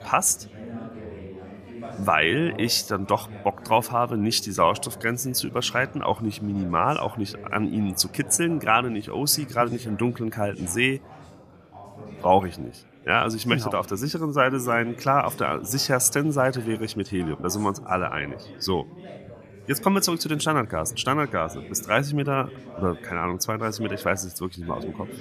passt, weil ich dann doch Bock drauf habe, nicht die Sauerstoffgrenzen zu überschreiten, auch nicht minimal, auch nicht an ihnen zu kitzeln, gerade nicht OC, gerade nicht im dunklen kalten See brauche ich nicht. Ja, also ich möchte genau. da auf der sicheren Seite sein. Klar, auf der sichersten Seite wäre ich mit Helium, da sind wir uns alle einig. So Jetzt kommen wir zurück zu den Standardgasen. Standardgase bis 30 Meter oder keine Ahnung, 32 Meter, ich weiß es jetzt wirklich nicht mehr aus dem Kopf.